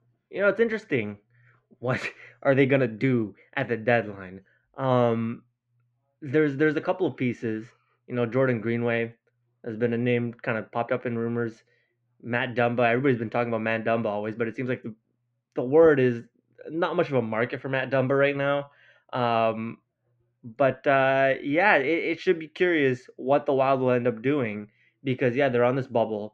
you know, it's interesting what are they gonna do at the deadline? Um There's there's a couple of pieces, you know. Jordan Greenway has been a name kind of popped up in rumors. Matt Dumba. Everybody's been talking about Matt Dumba always, but it seems like the the word is not much of a market for Matt Dumba right now. Um, but uh, yeah, it, it should be curious what the Wild will end up doing because yeah, they're on this bubble.